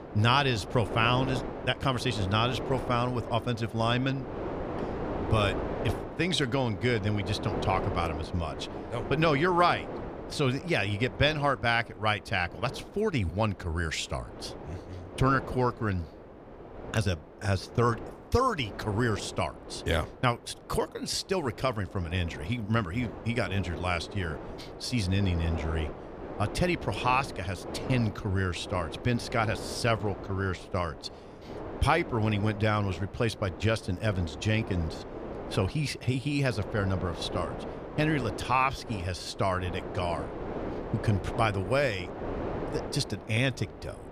not as profound as that conversation is not as profound with offensive linemen. But if things are going good, then we just don't talk about them as much. No. But no, you're right. So yeah, you get Ben Hart back at right tackle. That's 41 career starts. Mm-hmm. Turner Corcoran has a has third. Thirty career starts. Yeah. Now Corcoran's still recovering from an injury. He remember he, he got injured last year, season-ending injury. Uh, Teddy Prohaska has ten career starts. Ben Scott has several career starts. Piper, when he went down, was replaced by Justin Evans Jenkins, so he, he he has a fair number of starts. Henry Latovsky has started at guard. Who can? By the way, th- just an